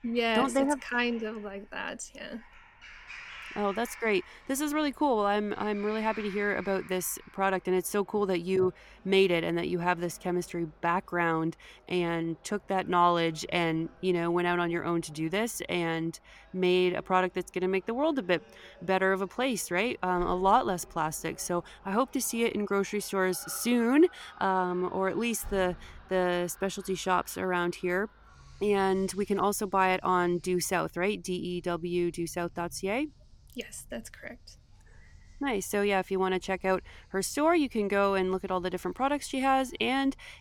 Yeah. It's kind of like that. Yeah. Oh that's great. This is really cool. I'm I'm really happy to hear about this product and it's so cool that you made it and that you have this chemistry background and took that knowledge and you know went out on your own to do this and made a product that's going to make the world a bit better of a place, right? Um a lot less plastic. So I hope to see it in grocery stores soon um or at least the the specialty shops around here. And we can also buy it on do south right D E W dot south.ca yes that's correct nice so yeah if you want to check out her store you can go and look at all the different products she has and